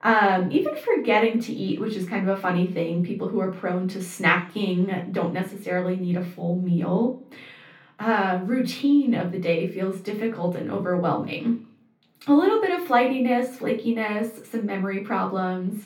um, even forgetting to eat, which is kind of a funny thing. People who are prone to snacking don't necessarily need a full meal. Uh, routine of the day feels difficult and overwhelming. A little bit of flightiness, flakiness, some memory problems.